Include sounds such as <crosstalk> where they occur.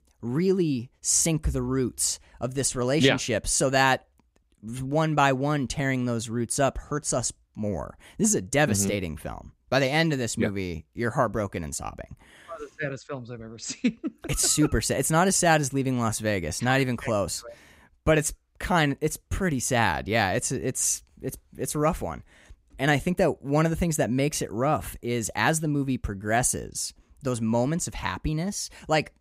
really sink the roots of this relationship. Yeah. So that one by one tearing those roots up hurts us more. This is a devastating mm-hmm. film. By the end of this movie, yep. you are heartbroken and sobbing. One uh, of the saddest films I've ever seen. <laughs> it's super sad. It's not as sad as Leaving Las Vegas, not even close, but it's kind. Of, it's pretty sad. Yeah, it's it's it's it's a rough one, and I think that one of the things that makes it rough is as the movie progresses, those moments of happiness, like